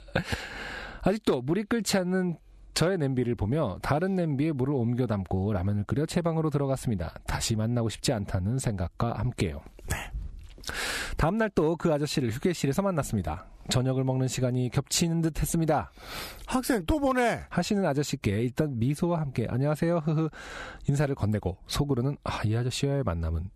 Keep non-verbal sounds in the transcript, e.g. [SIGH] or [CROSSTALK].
[웃음] 아직도 물이 끓지 않는 저의 냄비를 보며 다른 냄비에 물을 옮겨 담고 라면을 끓여 채방으로 들어갔습니다 다시 만나고 싶지 않다는 생각과 함께요 네. 다음 날또그 아저씨를 휴게실에서 만났습니다. 저녁을 먹는 시간이 겹치는 듯 했습니다. 학생, 또보내 하시는 아저씨께 일단 미소와 함께 안녕하세요, 흐흐. 인사를 건네고 속으로는 아, 이 아저씨와의 만남은